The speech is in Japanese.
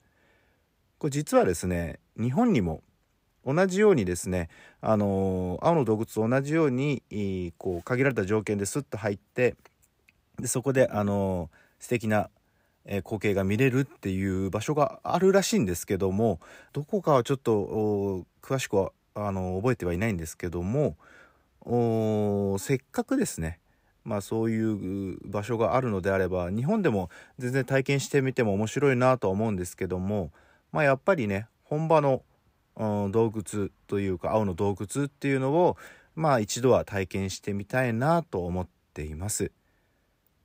これ実はですね日本にも同じようにですねあの青の洞窟と同じようにいいこう限られた条件ですっと入ってでそこであの素敵なえ光景が見れるっていう場所があるらしいんですけどもどこかはちょっと詳しくはあの覚えてはいないんですけどもおせっかくですね、まあ、そういう場所があるのであれば日本でも全然体験してみても面白いなと思うんですけども、まあ、やっぱりね本場の洞窟というか青の洞窟っていうのを、まあ、一度は体験してみたいなと思っています。